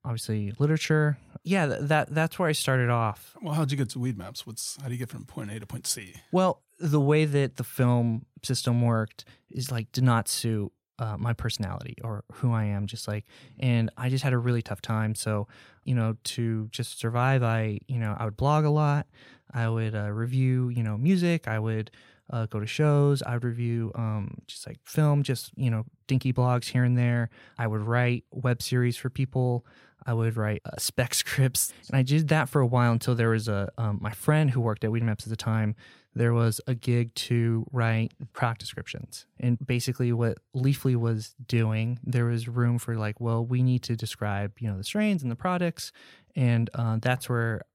Obviously, literature. Yeah, that, that that's where I started off. Well, how did you get to Weed Maps? What's how do you get from point A to point C? Well, the way that the film system worked is like did not suit uh, my personality or who I am, just like and I just had a really tough time. So, you know, to just survive, I you know I would blog a lot. I would uh, review you know music. I would uh, go to shows. I would review um, just like film. Just you know dinky blogs here and there. I would write web series for people i would write uh, spec scripts and i did that for a while until there was a um, my friend who worked at weedmaps at the time there was a gig to write product descriptions and basically what leafly was doing there was room for like well we need to describe you know the strains and the products and uh, that's where